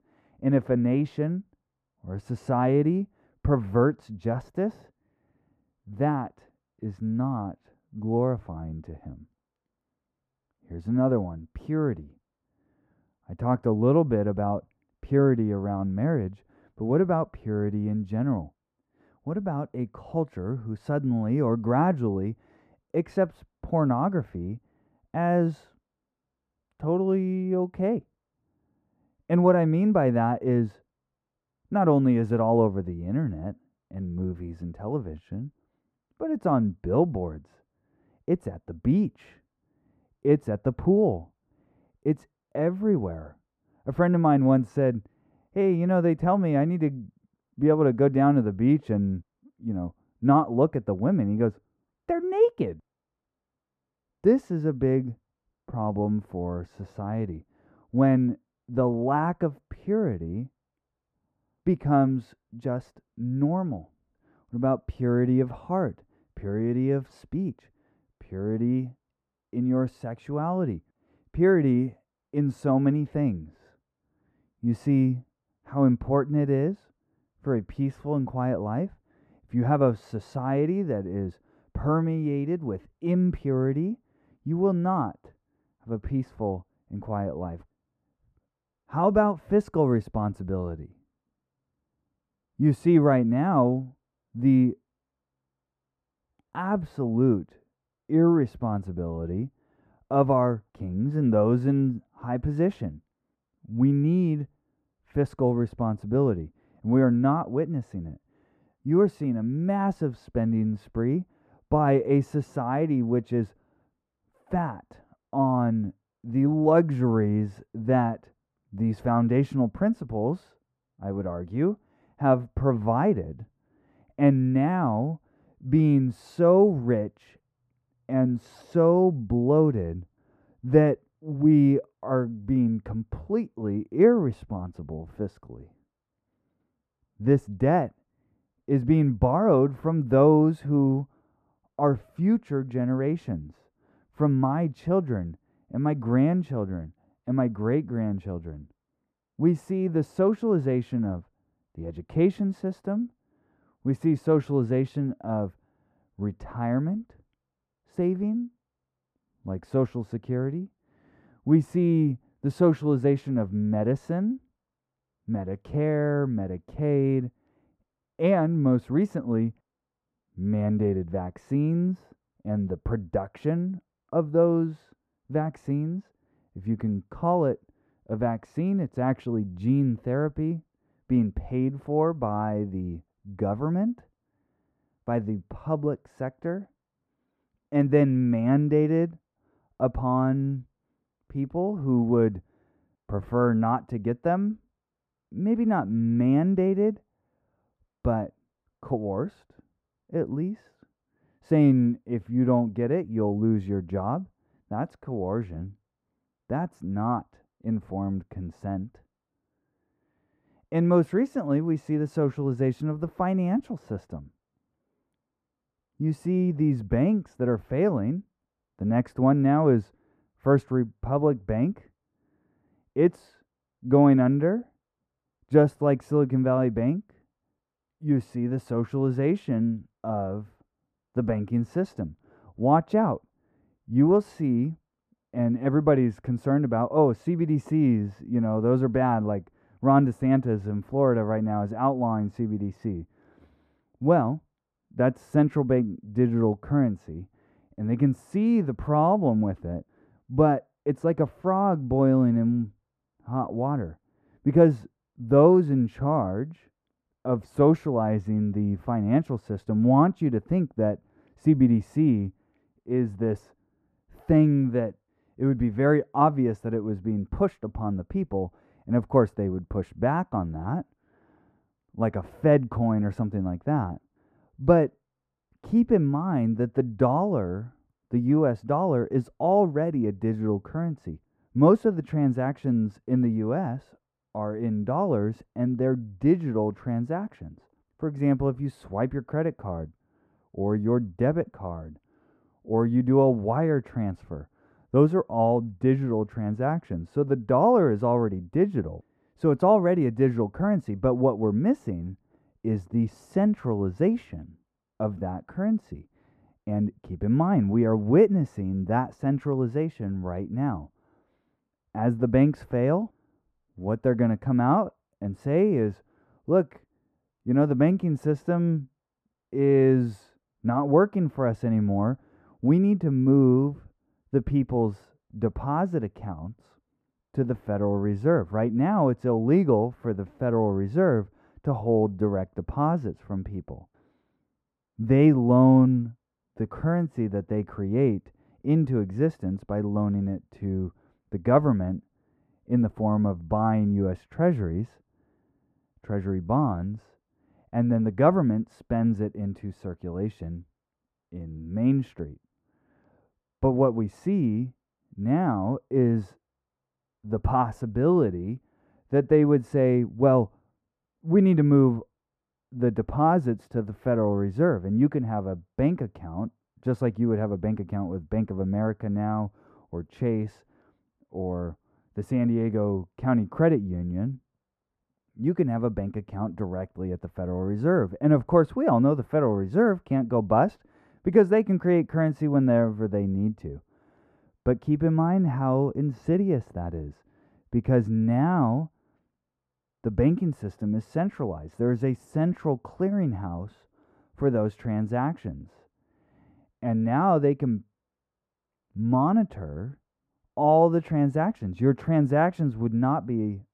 And if a nation or a society perverts justice, that is not glorifying to Him. Here's another one purity. I talked a little bit about purity around marriage, but what about purity in general? What about a culture who suddenly or gradually accepts pornography as totally okay? And what I mean by that is not only is it all over the internet and movies and television, but it's on billboards, it's at the beach, it's at the pool, it's Everywhere. A friend of mine once said, Hey, you know, they tell me I need to be able to go down to the beach and, you know, not look at the women. He goes, They're naked. This is a big problem for society when the lack of purity becomes just normal. What about purity of heart, purity of speech, purity in your sexuality, purity? In so many things. You see how important it is for a peaceful and quiet life. If you have a society that is permeated with impurity, you will not have a peaceful and quiet life. How about fiscal responsibility? You see, right now, the absolute irresponsibility of our kings and those in high position we need fiscal responsibility and we are not witnessing it you are seeing a massive spending spree by a society which is fat on the luxuries that these foundational principles i would argue have provided and now being so rich and so bloated that we are being completely irresponsible fiscally. This debt is being borrowed from those who are future generations, from my children and my grandchildren and my great grandchildren. We see the socialization of the education system, we see socialization of retirement saving, like Social Security. We see the socialization of medicine, Medicare, Medicaid, and most recently, mandated vaccines and the production of those vaccines. If you can call it a vaccine, it's actually gene therapy being paid for by the government, by the public sector, and then mandated upon. People who would prefer not to get them, maybe not mandated, but coerced at least, saying if you don't get it, you'll lose your job. That's coercion. That's not informed consent. And most recently, we see the socialization of the financial system. You see these banks that are failing. The next one now is. First Republic Bank, it's going under just like Silicon Valley Bank. You see the socialization of the banking system. Watch out. You will see, and everybody's concerned about, oh, CBDCs, you know, those are bad. Like Ron DeSantis in Florida right now is outlawing CBDC. Well, that's central bank digital currency, and they can see the problem with it. But it's like a frog boiling in hot water because those in charge of socializing the financial system want you to think that CBDC is this thing that it would be very obvious that it was being pushed upon the people. And of course, they would push back on that, like a Fed coin or something like that. But keep in mind that the dollar. The US dollar is already a digital currency. Most of the transactions in the US are in dollars and they're digital transactions. For example, if you swipe your credit card or your debit card or you do a wire transfer, those are all digital transactions. So the dollar is already digital. So it's already a digital currency. But what we're missing is the centralization of that currency. And keep in mind, we are witnessing that centralization right now. As the banks fail, what they're going to come out and say is look, you know, the banking system is not working for us anymore. We need to move the people's deposit accounts to the Federal Reserve. Right now, it's illegal for the Federal Reserve to hold direct deposits from people, they loan. The currency that they create into existence by loaning it to the government in the form of buying U.S. treasuries, treasury bonds, and then the government spends it into circulation in Main Street. But what we see now is the possibility that they would say, well, we need to move. The deposits to the Federal Reserve, and you can have a bank account just like you would have a bank account with Bank of America now, or Chase, or the San Diego County Credit Union. You can have a bank account directly at the Federal Reserve. And of course, we all know the Federal Reserve can't go bust because they can create currency whenever they need to. But keep in mind how insidious that is because now. The banking system is centralized. There is a central clearinghouse for those transactions. And now they can monitor all the transactions. Your transactions would not be